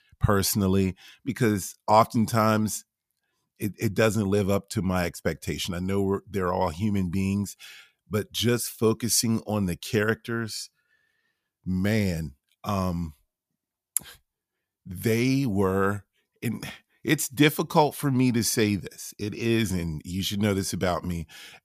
personally because oftentimes it, it doesn't live up to my expectation i know we're, they're all human beings but just focusing on the characters man um they were and it's difficult for me to say this it is and you should know this about me